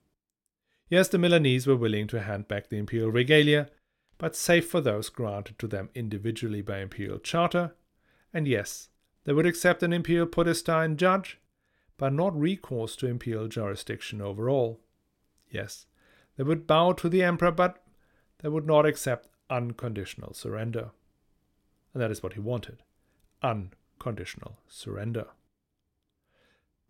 Yes, the Milanese were willing to hand back the imperial regalia. But safe for those granted to them individually by imperial charter. And yes, they would accept an imperial podestine judge, but not recourse to imperial jurisdiction overall. Yes, they would bow to the emperor, but they would not accept unconditional surrender. And that is what he wanted unconditional surrender.